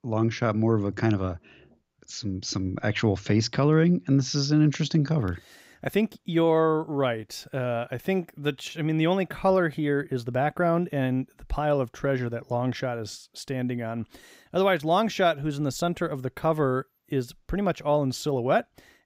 long shot more of a kind of a some some actual face coloring and this is an interesting cover. I think you're right. Uh, I think the, I mean, the only color here is the background and the pile of treasure that Longshot is standing on. Otherwise, Longshot, who's in the center of the cover, is pretty much all in silhouette.